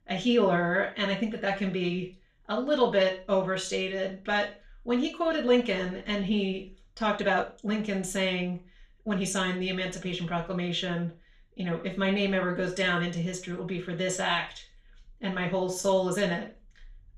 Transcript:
a healer. And I think that that can be a little bit overstated. But when he quoted Lincoln and he talked about Lincoln saying when he signed the Emancipation Proclamation, you know, if my name ever goes down into history, it will be for this act and my whole soul is in it.